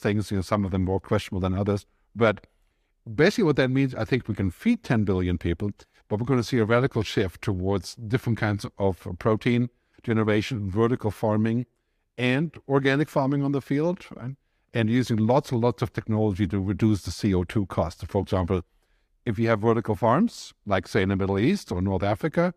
You know, some of them more questionable than others. But basically, what that means, I think, we can feed ten billion people. But we're going to see a radical shift towards different kinds of protein generation, vertical farming, and organic farming on the field, right? and using lots and lots of technology to reduce the CO two cost. For example, if you have vertical farms, like say in the Middle East or North Africa,